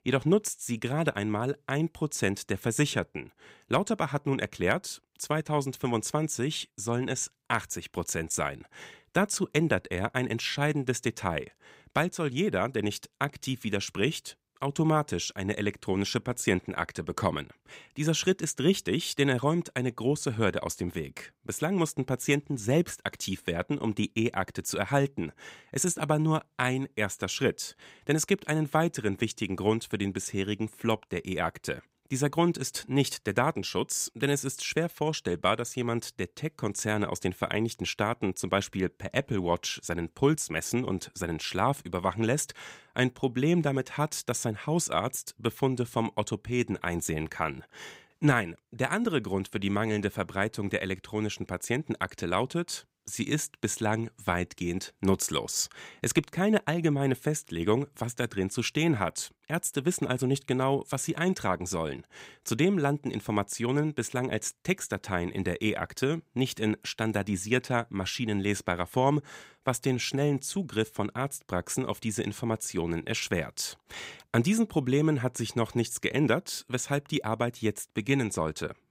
Jedoch nutzt sie gerade einmal ein Prozent der Versicherten. Lauterbach hat nun erklärt, 2025 sollen es 80 Prozent sein. Dazu ändert er ein entscheidendes Detail. Bald soll jeder, der nicht aktiv widerspricht, automatisch eine elektronische Patientenakte bekommen. Dieser Schritt ist richtig, denn er räumt eine große Hürde aus dem Weg. Bislang mussten Patienten selbst aktiv werden, um die E-Akte zu erhalten. Es ist aber nur ein erster Schritt, denn es gibt einen weiteren wichtigen Grund für den bisherigen Flop der E-Akte. Dieser Grund ist nicht der Datenschutz, denn es ist schwer vorstellbar, dass jemand, der Tech-Konzerne aus den Vereinigten Staaten zum Beispiel per Apple Watch seinen Puls messen und seinen Schlaf überwachen lässt, ein Problem damit hat, dass sein Hausarzt Befunde vom Orthopäden einsehen kann. Nein, der andere Grund für die mangelnde Verbreitung der elektronischen Patientenakte lautet, sie ist bislang weitgehend nutzlos. Es gibt keine allgemeine Festlegung, was da drin zu stehen hat. Ärzte wissen also nicht genau, was sie eintragen sollen. Zudem landen Informationen bislang als Textdateien in der E-Akte, nicht in standardisierter, maschinenlesbarer Form, was den schnellen Zugriff von Arztpraxen auf diese Informationen erschwert. An diesen Problemen hat sich noch nichts geändert, weshalb die Arbeit jetzt beginnen sollte.